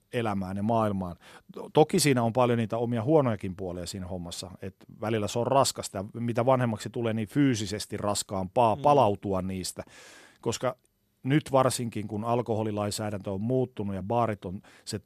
elämään ja maailmaan. Toki siinä on paljon niitä omia huonojakin puolia siinä hommassa. Että välillä se on raskasta ja mitä vanhemmaksi tulee niin fyysisesti raskaampaa palautua mm-hmm. niistä. Koska nyt varsinkin, kun alkoholilainsäädäntö on muuttunut ja baarit on, se